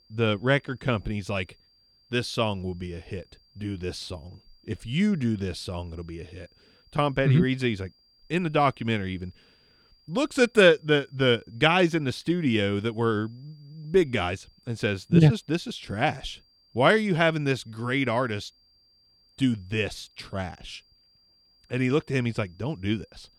the record company's like this song will be a hit. Do this song. If you do this song, it'll be a hit. Tom Petty mm-hmm. reads it. He's like in the documentary. Even looks at the the the guys in the studio that were big guys and says, "This yeah. is this is trash. Why are you having this great artist do this trash?" And he looked at him. He's like, "Don't do this.